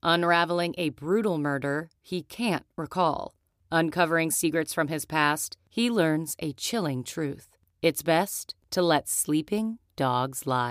unraveling a brutal murder he can't recall uncovering secrets from his past he learns a chilling truth it's best. To let sleeping dogs